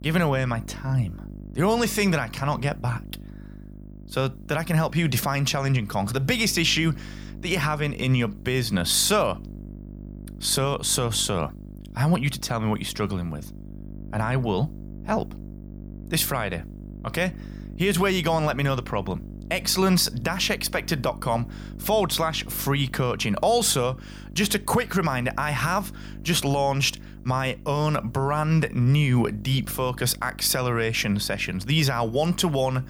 giving away my time. The only thing that I cannot get back. So that I can help you define, challenge, and conquer the biggest issue that you're having in your business. So, so, so, so. I want you to tell me what you're struggling with. And I will help this Friday. Okay? Here's where you go and let me know the problem. Excellence-expected.com forward slash free coaching. Also, just a quick reminder: I have just launched my own brand new deep focus acceleration sessions. These are one-to-one.